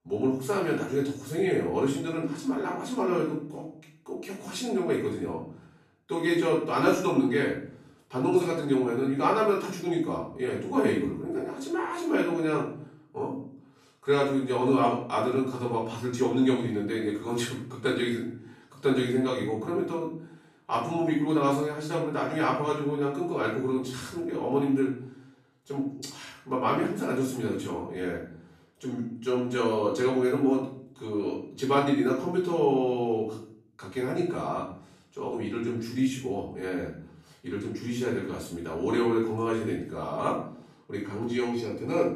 몸을 혹사하면 나중에 더 고생이에요. 어르신들은 하지 말라고 하지 말라고 해도 꼭꼭억 하시는 경우가 있거든요. 또, 게 저, 또, 안할 수도 없는 게, 밭농사 같은 경우에는, 이거 안 하면 다 죽으니까, 예, 누가 해, 이거를. 그러니까, 하지마, 하지마 해도 그냥, 어? 그래가지고, 이제, 어느 아들은 가서, 봐 밭을 뒤엎는 경우도 있는데, 이제, 그건 좀 극단적인, 극단적인 생각이고, 그러면 또, 아픈 몸 이끌고 나가서 하시다 보면, 나중에 아파가지고, 그냥 끙끙 앓고, 그러고, 참, 어머님들, 좀, 막 마음이 항상 안 좋습니다. 그쵸? 그렇죠? 예. 좀, 좀, 저, 제가 보기에는, 뭐, 그, 집안일이나 컴퓨터 가, 같긴 하니까, 조금 일을 좀 줄이시고 예 일을 좀 줄이셔야 될것 같습니다. 오래오래 건강하셔야 되니까 우리 강지영 씨한테는